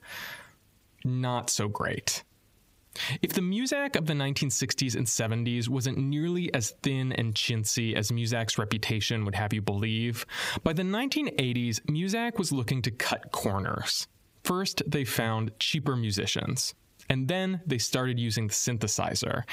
not so great. if the muzak of the 1960s and 70s wasn't nearly as thin and chintzy as muzak's reputation would have you believe, by the 1980s muzak was looking to cut corners. first, they found cheaper musicians. And then they started using the synthesizer.